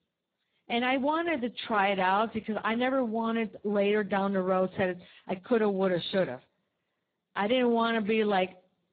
and I wanted to try it out because I never wanted later down the road said I could have, would have, should have. I didn't want to be like